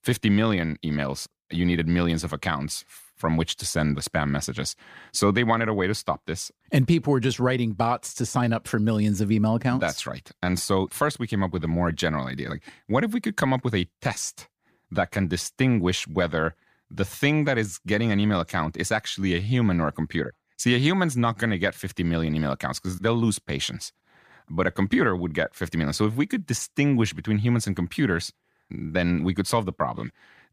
50 million emails, you needed millions of accounts from which to send the spam messages. So they wanted a way to stop this. And people were just writing bots to sign up for millions of email accounts? That's right. And so first we came up with a more general idea like, what if we could come up with a test that can distinguish whether the thing that is getting an email account is actually a human or a computer. See, a human's not going to get 50 million email accounts because they'll lose patience. But a computer would get 50 million. So if we could distinguish between humans and computers, then we could solve the problem.